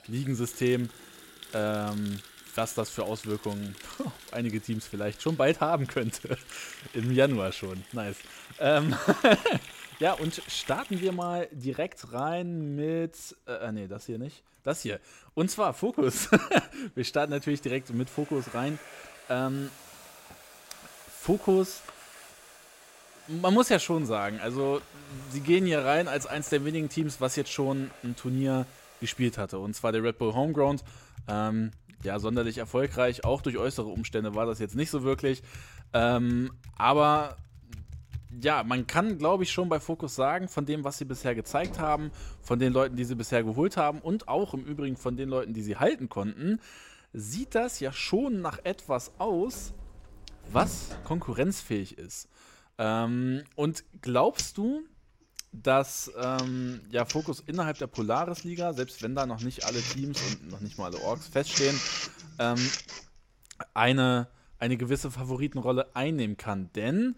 ähm, was das für Auswirkungen auf einige Teams vielleicht schon bald haben könnte im Januar schon. Nice. Ähm, ja und starten wir mal direkt rein mit, äh, nee das hier nicht, das hier. Und zwar Fokus. wir starten natürlich direkt mit Fokus rein. Ähm, Fokus, man muss ja schon sagen, also sie gehen hier rein als eines der wenigen Teams, was jetzt schon ein Turnier gespielt hatte, und zwar der Red Bull Homeground. Ähm, ja, sonderlich erfolgreich, auch durch äußere Umstände war das jetzt nicht so wirklich. Ähm, aber ja, man kann, glaube ich, schon bei Fokus sagen, von dem, was sie bisher gezeigt haben, von den Leuten, die sie bisher geholt haben, und auch im Übrigen von den Leuten, die sie halten konnten, sieht das ja schon nach etwas aus. Was konkurrenzfähig ist. Ähm, und glaubst du, dass ähm, ja Fokus innerhalb der Polaris-Liga, selbst wenn da noch nicht alle Teams und noch nicht mal alle Orks feststehen, ähm, eine, eine gewisse Favoritenrolle einnehmen kann? Denn